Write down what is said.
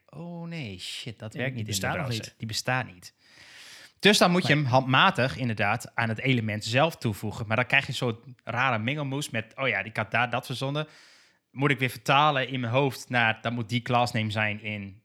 Oh, nee, shit, dat nee, werkt niet in de browser. Niet. Die bestaat niet. Dus dan moet maar... je hem handmatig inderdaad aan het element zelf toevoegen. Maar dan krijg je zo'n rare mingelmoes met, oh ja, die kat daar dat, dat verzonnen. Moet ik weer vertalen in mijn hoofd naar... dat moet die neem zijn in